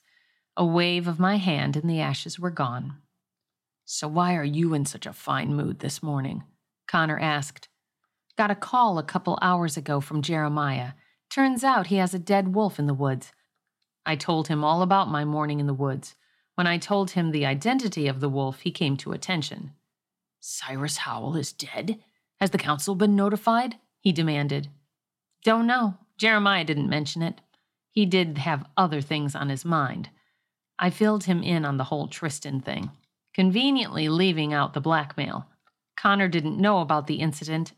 A wave of my hand and the ashes were gone. So, why are you in such a fine mood this morning? Connor asked. Got a call a couple hours ago from Jeremiah. Turns out he has a dead wolf in the woods. I told him all about my morning in the woods. When I told him the identity of the wolf, he came to attention. Cyrus Howell is dead? Has the council been notified? he demanded. Don't know. Jeremiah didn't mention it. He did have other things on his mind. I filled him in on the whole Tristan thing, conveniently leaving out the blackmail. Connor didn't know about the incident,